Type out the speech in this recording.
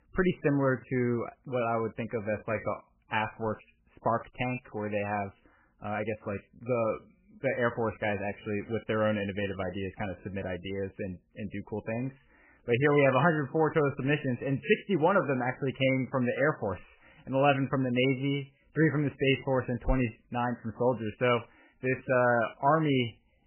pretty similar to what I would think of as like the AFWorks Spark Tank, where they have, uh, I guess, like the, the Air Force guys actually with their own innovative ideas, kind of submit ideas and, and do cool things. But here we have 104 total submissions, and 61 of them actually came from the Air Force, and 11 from the Navy, three from the Space Force, and 29 from soldiers. So this uh, Army